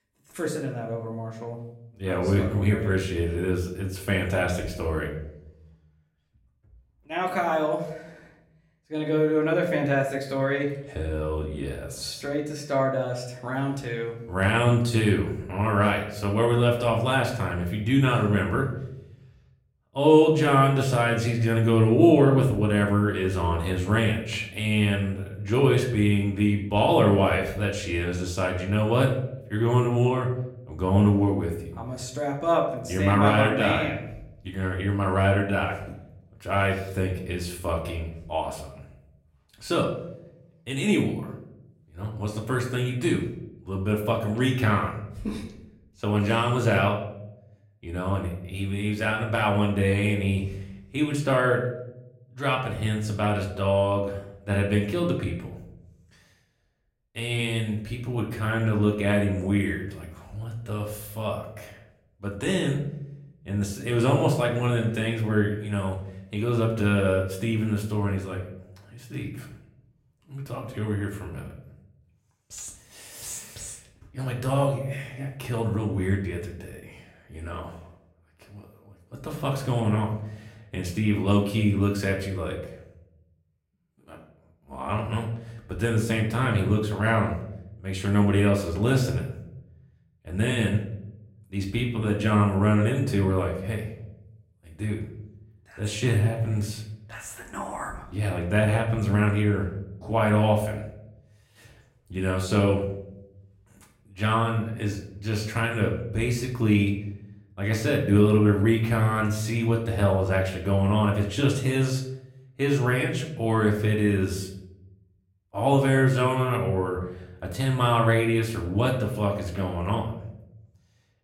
for sending that over, Marshall. Yeah, we, we appreciate it. it is, it's a fantastic story. Now, Kyle is gonna go to another fantastic story. Hell yes, straight to Stardust, round two. Round two. All right, so where we left off last time, if you do not remember. Old John decides he's gonna go to war with whatever is on his ranch, and Joyce, being the baller wife that she is, decides, "You know what? If you're going to war, I'm going to war with you. I'm gonna strap up and you're stand my rider die. Man. You're gonna, you're my ride or die, which I think is fucking awesome. So, in any war, you know, what's the first thing you do? A little bit of fucking recon. so when John was out. You know, and he he was out and about one day, and he he would start dropping hints about his dog that had been killed to people, and people would kind of look at him weird, like "What the fuck?" But then, and this, it was almost like one of them things where you know he goes up to Steve in the store, and he's like, "Hey, Steve, let me talk to you over here for a minute. Psst, psst, psst. You know, my dog got killed real weird the other day." You know, like what, like, what the fuck's going on? And Steve low key looks at you like, well, I don't know. But then at the same time, he looks around, and makes sure nobody else is listening. And then these people that John were running into were like, hey, like, dude, that's this shit happens. The, that's the norm. Yeah, like, that happens around here quite often. You know, so John is just trying to basically like i said do a little bit of recon see what the hell is actually going on if it's just his his ranch or if it is all of arizona or a 10 mile radius or what the fuck is going on